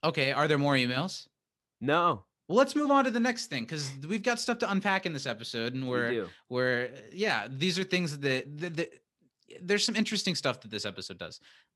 Okay. Are there more emails? No. Well, let's move on to the next thing because we've got stuff to unpack in this episode, and we're we do. we're yeah, these are things that, that, that there's some interesting stuff that this episode does.